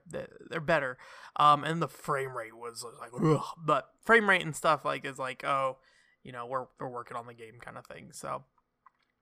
they're better. Um, and the frame rate was like, ugh. but frame rate and stuff like is like, oh, you know, we're we're working on the game kind of thing. So,